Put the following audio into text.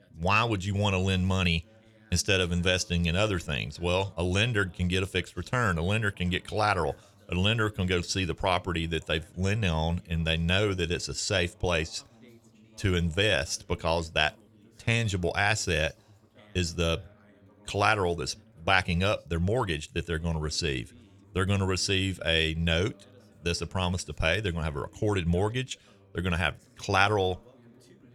Why would you want to lend money instead of investing in other things? Well, a lender can get a fixed return. A lender can get collateral. A lender can go see the property that they've lent on, and they know that it's a safe place to invest because that. Tangible asset is the collateral that's backing up their mortgage that they're going to receive. They're going to receive a note that's a promise to pay. They're going to have a recorded mortgage. They're going to have collateral